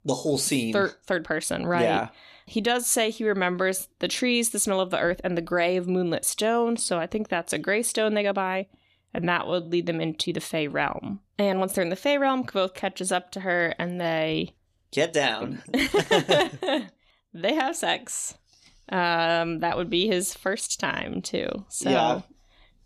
the whole scene, third, third person, right? Yeah. He does say he remembers the trees, the smell of the earth, and the grey of moonlit stone, so I think that's a grey stone they go by, and that would lead them into the Fey Realm. And once they're in the Fey Realm, Kvoth catches up to her and they get down. they have sex. Um that would be his first time too. So yeah.